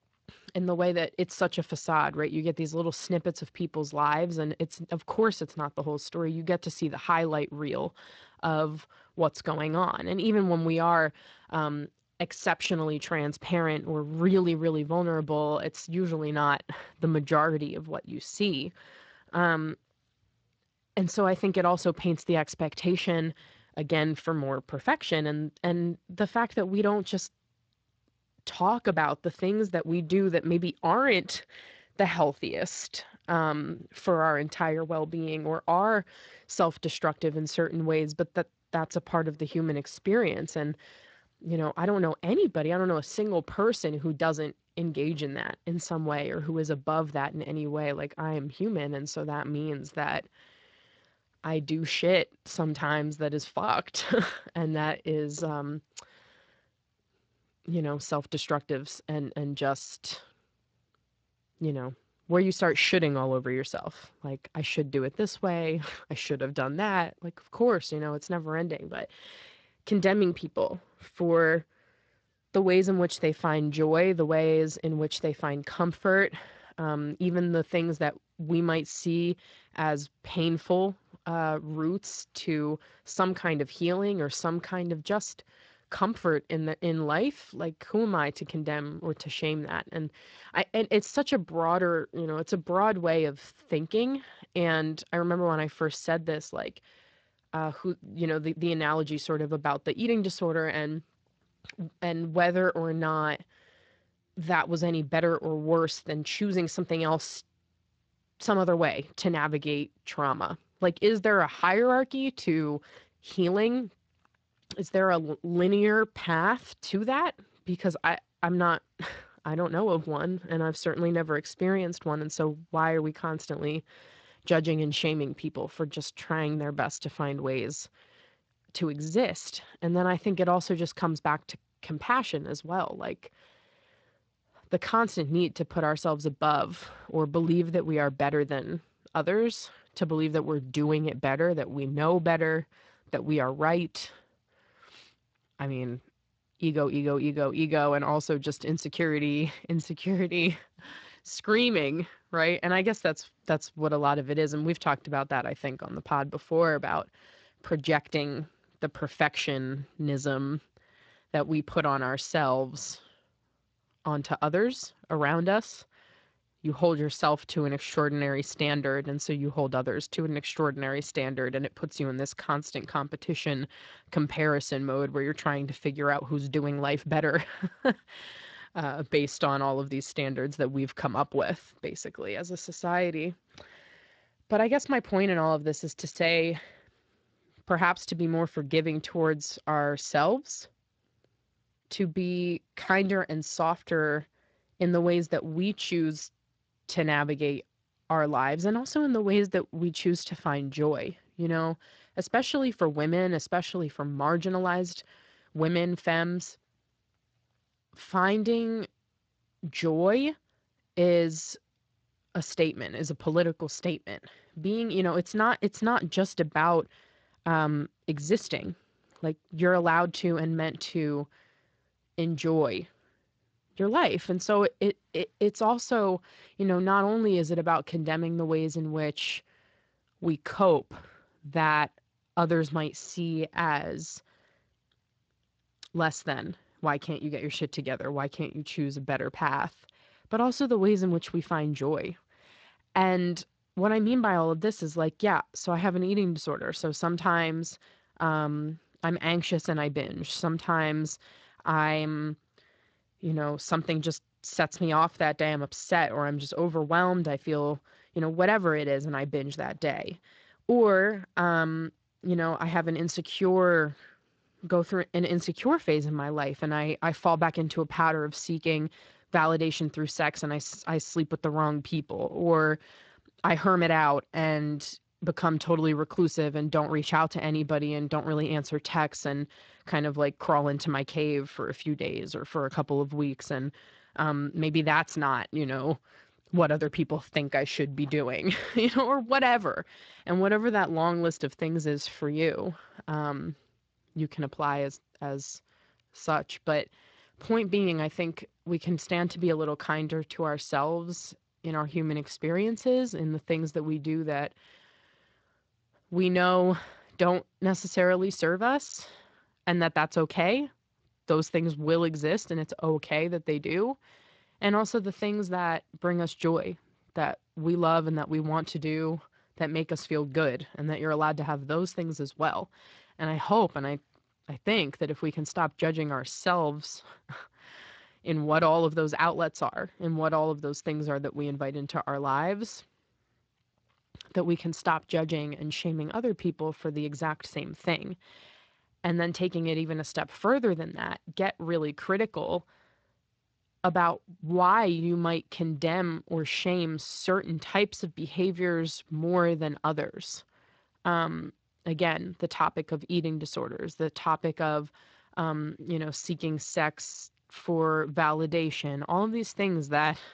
in the way that it's such a facade, right? You get these little snippets of people's lives, and it's, of course, it's not the whole story. You get to see the highlight reel of what's going on. And even when we are, um, Exceptionally transparent or really, really vulnerable. It's usually not the majority of what you see, um, and so I think it also paints the expectation again for more perfection. And and the fact that we don't just talk about the things that we do that maybe aren't the healthiest um, for our entire well being or are self destructive in certain ways, but that that's a part of the human experience and you know i don't know anybody i don't know a single person who doesn't engage in that in some way or who is above that in any way like i am human and so that means that i do shit sometimes that is fucked and that is um you know self-destructive and and just you know where you start shitting all over yourself like i should do it this way i should have done that like of course you know it's never ending but condemning people for the ways in which they find joy, the ways in which they find comfort, um, even the things that we might see as painful uh, roots to some kind of healing or some kind of just comfort in the in life, like who am i to condemn or to shame that? And I and it's such a broader, you know, it's a broad way of thinking and I remember when I first said this like Uh, Who you know the the analogy sort of about the eating disorder and and whether or not that was any better or worse than choosing something else some other way to navigate trauma like is there a hierarchy to healing is there a linear path to that because I I'm not I don't know of one and I've certainly never experienced one and so why are we constantly Judging and shaming people for just trying their best to find ways to exist. And then I think it also just comes back to compassion as well like the constant need to put ourselves above or believe that we are better than others, to believe that we're doing it better, that we know better, that we are right. I mean, ego, ego, ego, ego, and also just insecurity, insecurity, screaming right and i guess that's that's what a lot of it is and we've talked about that i think on the pod before about projecting the perfectionism that we put on ourselves onto others around us you hold yourself to an extraordinary standard and so you hold others to an extraordinary standard and it puts you in this constant competition comparison mode where you're trying to figure out who's doing life better Uh, based on all of these standards that we've come up with, basically, as a society. But I guess my point in all of this is to say, perhaps, to be more forgiving towards ourselves, to be kinder and softer in the ways that we choose to navigate our lives, and also in the ways that we choose to find joy, you know, especially for women, especially for marginalized women, femmes finding joy is a statement is a political statement being you know it's not it's not just about um existing like you're allowed to and meant to enjoy your life and so it it it's also you know not only is it about condemning the ways in which we cope that others might see as less than why can't you get your shit together? Why can't you choose a better path? But also the ways in which we find joy. And what I mean by all of this is like, yeah, so I have an eating disorder. So sometimes um, I'm anxious and I binge. Sometimes I'm, you know, something just sets me off that day. I'm upset or I'm just overwhelmed. I feel, you know, whatever it is, and I binge that day. Or, um, you know, I have an insecure. Go through an insecure phase in my life, and I, I fall back into a pattern of seeking validation through sex, and I, I sleep with the wrong people, or I hermit out and become totally reclusive and don't reach out to anybody and don't really answer texts and kind of like crawl into my cave for a few days or for a couple of weeks. And um, maybe that's not, you know, what other people think I should be doing, you know, or whatever. And whatever that long list of things is for you. Um, you can apply as, as such. But point being, I think we can stand to be a little kinder to ourselves in our human experiences, in the things that we do that we know don't necessarily serve us, and that that's okay. Those things will exist, and it's okay that they do. And also the things that bring us joy, that we love, and that we want to do, that make us feel good, and that you're allowed to have those things as well. And I hope and I, I think that if we can stop judging ourselves in what all of those outlets are and what all of those things are that we invite into our lives, that we can stop judging and shaming other people for the exact same thing. And then taking it even a step further than that, get really critical about why you might condemn or shame certain types of behaviors more than others. Um, Again, the topic of eating disorders, the topic of, um, you know, seeking sex for validation, all of these things that